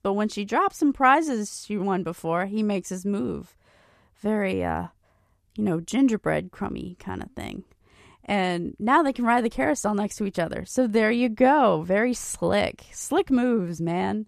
but when she drops some prizes she won before, he makes his move very uh you know gingerbread crummy kind of thing and now they can ride the carousel next to each other so there you go very slick slick moves man